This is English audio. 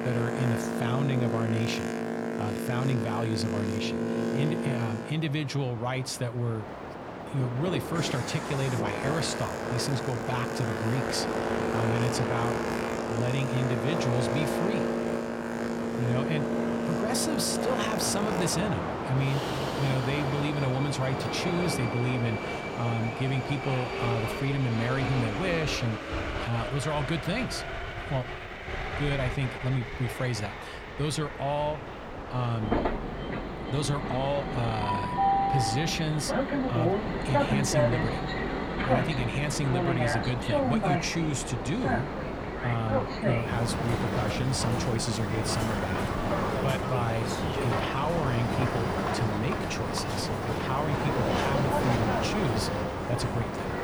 that are in the founding of our nation uh, the founding values of our nation, in, um, individual rights that were, you know, really first articulated by Aristotle. These things go back to the Greeks. Um, and it's about letting individuals be free, you know, and progressives still have some of this in them. I mean, you know, they believe in a woman's right to choose. They believe in um, giving people uh, the freedom to marry whom they wish. And uh, those are all good things. Well, good, I think, let me rephrase that. Those are all um those are all uh, positions of enhancing liberty. And I think enhancing liberty is a good thing. What you choose to do, um, you know, has repercussions. Some choices are good, some are bad. But by empowering people to make choices, empowering people to have the freedom to choose, that's a great thing.